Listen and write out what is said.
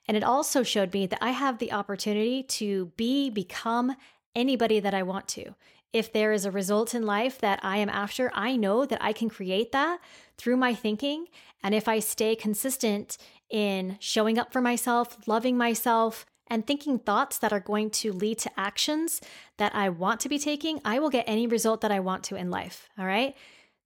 And it also showed me that I have the opportunity to be, become anybody that I want to. If there is a result in life that I am after, I know that I can create that through my thinking. And if I stay consistent in showing up for myself, loving myself, and thinking thoughts that are going to lead to actions that I want to be taking, I will get any result that I want to in life. All right.